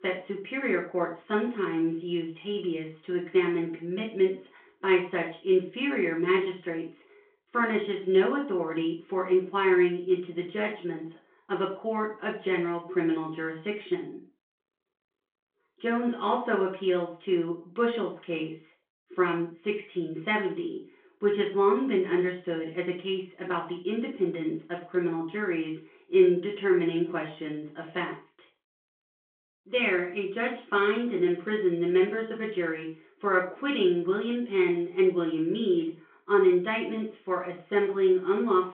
that superior courts sometimes used habeas to examine commitments by such inferior magistrates furnishes no authority for inquiring into the judgments of a court of general criminal jurisdiction jones also appeals to bushell's case from 1670, which has long been understood as a case about the independence of criminal juries in determining questions of fact. there a judge fined and imprisoned the members of a jury for acquitting william penn and william meade on indictments for assembling